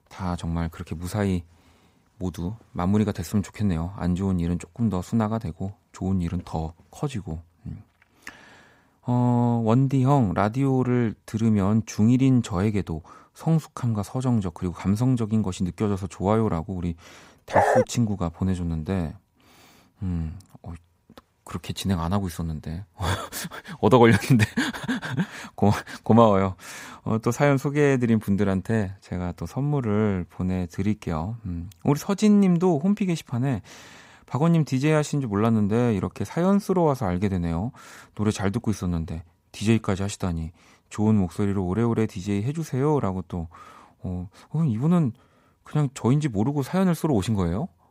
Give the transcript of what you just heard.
다 정말 그렇게 무사히 모두 마무리가 됐으면 좋겠네요. 안 좋은 일은 조금 더 수나가 되고 좋은 일은 더 커지고. 음. 어, 원디 형 라디오를 들으면 중일인 저에게도 성숙함과 서정적 그리고 감성적인 것이 느껴져서 좋아요라고 우리 달수 친구가 보내 줬는데 음. 그렇게 진행 안 하고 있었는데 얻어 걸렸는데 고, 고마워요 어, 또 사연 소개해드린 분들한테 제가 또 선물을 보내드릴게요 음. 우리 서진님도 홈피 게시판에 박원님 DJ 하시는 줄 몰랐는데 이렇게 사연 쓰러 와서 알게 되네요 노래 잘 듣고 있었는데 DJ까지 하시다니 좋은 목소리로 오래오래 DJ 해주세요 라고 또 어, 어, 이분은 그냥 저인지 모르고 사연을 쓰러 오신 거예요?